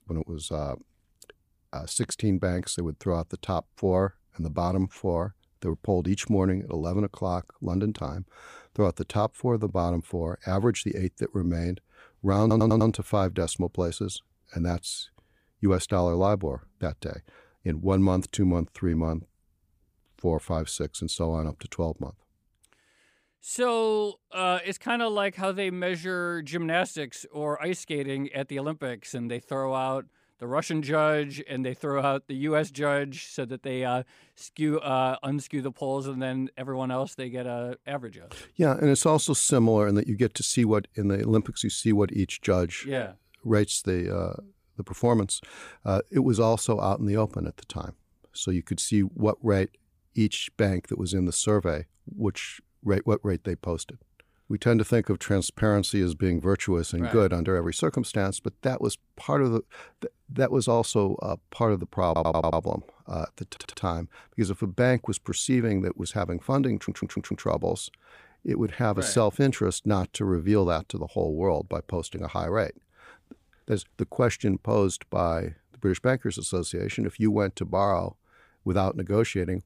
when it was uh, uh, 16 banks, they would throw out the top four. and the bottom four, they were polled each morning at 11 o'clock, london time. throw out the top four, the bottom four, average the eight that remained, round to five decimal places, and that's us dollar libor that day. In one month, two month, three month, four, five, six, and so on, up to 12 month. So uh, it's kind of like how they measure gymnastics or ice skating at the Olympics and they throw out the Russian judge and they throw out the U.S. judge so that they uh, skew, uh, unskew the polls, and then everyone else they get an uh, average of. Yeah, and it's also similar in that you get to see what in the Olympics you see what each judge yeah. rates the. Uh, the performance; uh, it was also out in the open at the time, so you could see what rate each bank that was in the survey, which rate, what rate they posted. We tend to think of transparency as being virtuous and right. good under every circumstance, but that was part of the. Th- that was also a uh, part of the problem uh, at the time, because if a bank was perceiving that it was having funding troubles, it would have right. a self-interest not to reveal that to the whole world by posting a high rate. There's the question posed by. British Bankers Association. If you went to borrow without negotiating,